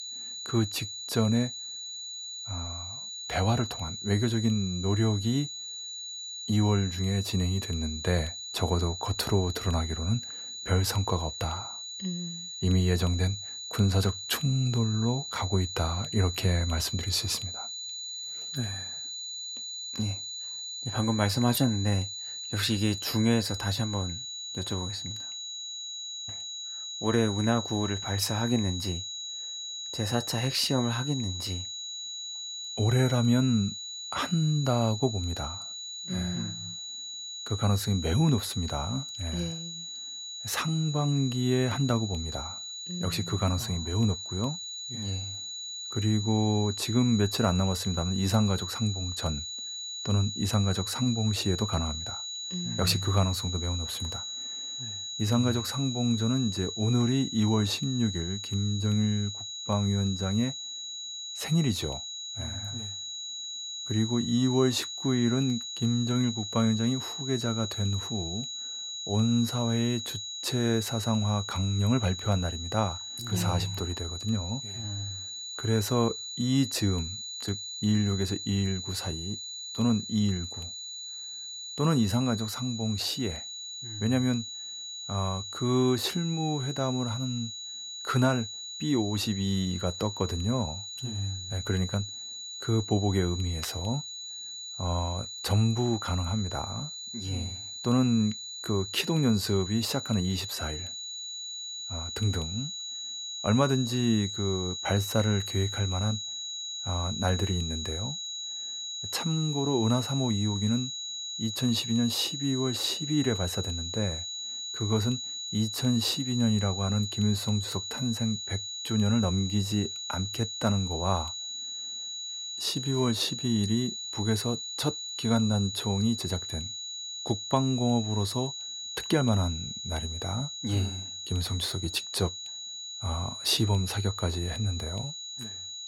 그 직전의 어, 대화를 통한 외교적인 노력이 2월 중에 진행이 됐는데 적어도 겉으로 드러나기로는 별 성과가 없다. 음. 이미 예정된 군사적 충돌로 가고 있다. 이렇게 말씀드릴 수 있습니다. 네. 네. 방금 말씀하셨는데 역시 이게 중요해서 다시 한번 여쭤보겠습니다. 올해 운하구호를 발사하겠는지 제사차 핵시험을 하겠는지 올해라면 한다고 봅니다. 예, 음. 그 가능성이 매우 높습니다. 예. 예. 상반기에 한다고 봅니다. 음. 역시 그 가능성이 아. 매우 높고요. 예. 그리고 지금 며칠 안 남았습니다. 만 이상가족 상봉 전 또는 이상가족 상봉 시에도 가능합니다. 음. 역시 그 가능성도 매우 높습니다. 예. 이상가족 상봉 전은 이제 오늘이 2월 16일 김정일 국방위원장의 생일이죠. 예. 예. 그리고 2월 19일은 김정일 국방위원장이 후계자가 된후 온사회의 주체사상화 강령을 발표한 날입니다. 그 네. 40돌이 되거든요. 네. 그래서 이즈음 즉 216에서 219 사이 또는 219 또는 이상가족 상봉 시에 음. 왜냐하면 어, 그 실무회담을 하는 그날 B52가 떴거든요. 네. 네, 그러니까 그 보복의 의미에서, 어, 전부 가능합니다. 예. 또는 그, 키동 연습이 시작하는 24일, 어, 등등. 얼마든지 그, 발사를 계획할 만한, 어, 날들이 있는데요. 참고로, 은하 3호 2호기는 2012년 12월 12일에 발사됐는데, 그것은 2012년이라고 하는 김일성 주석 탄생 100주년을 넘기지 않겠다는 거와 12월 12일이 북에서 첫 기관단총이 제작된 국방공업으로서 특별만한 날입니다. 예. 김성주석이 직접 어, 시범 사격까지 했는데요. 예.